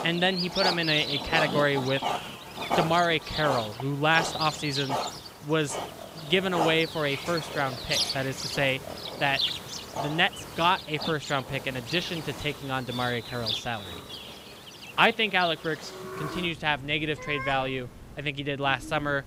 and then he put him in a category with damari carroll, who last offseason was given away for a first-round pick. that is to say that the nets got a first-round pick in addition to taking on damari carroll's salary. i think alec burks continues to have negative trade value. i think he did last summer.